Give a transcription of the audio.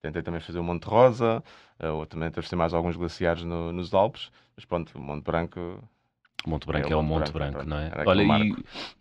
tentei também fazer o Monte Rosa, uh, ou também travei mais alguns glaciares no, nos Alpes, mas pronto, o Monte Branco. Monte Branco é, é o Monte, Monte Branco, Branco, Branco, Branco, Branco, não é?